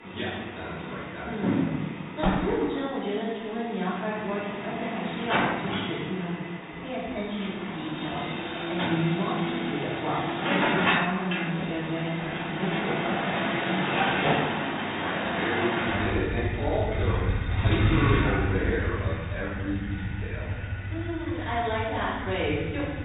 yes that's right that's um, right working, 而且还是要就是, you know pay attention to details and you want to do it well so they're very committed right very committed and also hyper aware of every detail mm, I like that